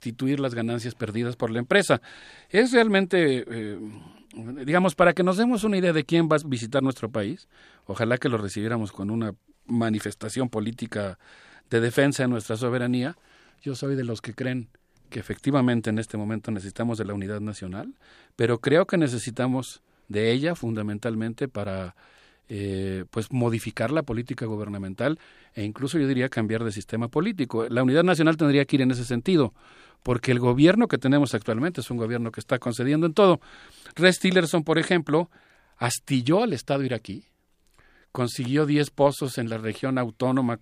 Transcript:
las ganancias perdidas por la empresa. Es realmente, eh, digamos, para que nos demos una idea de quién va a visitar nuestro país ojalá que lo recibiéramos con una manifestación política de defensa de nuestra soberanía. Yo soy de los que creen que efectivamente en este momento necesitamos de la unidad nacional, pero creo que necesitamos de ella fundamentalmente para eh, pues modificar la política gubernamental e incluso yo diría cambiar de sistema político. La unidad nacional tendría que ir en ese sentido, porque el gobierno que tenemos actualmente es un gobierno que está concediendo en todo. Rex Tillerson, por ejemplo, astilló al Estado iraquí, Consiguió 10 pozos en la región autónoma